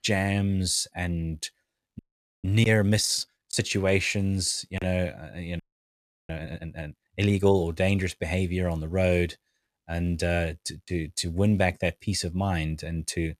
jams and near miss situations, you know, uh, you know, and, and, and illegal or dangerous behavior on the road, and uh, to, to, to win back that peace of mind. And to,